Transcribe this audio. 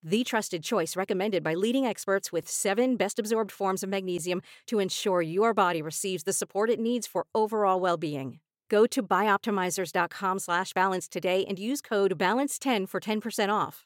the trusted choice recommended by leading experts with 7 best absorbed forms of magnesium to ensure your body receives the support it needs for overall well-being. Go to biooptimizers.com/balance today and use code BALANCE10 for 10% off.